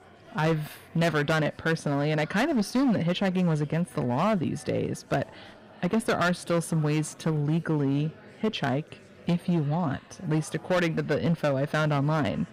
I've never done it personally and I kind of assume that hitchhiking was against the law these days, but I guess there are still some ways to legally hitchhike if you want, at least according to the info I found online.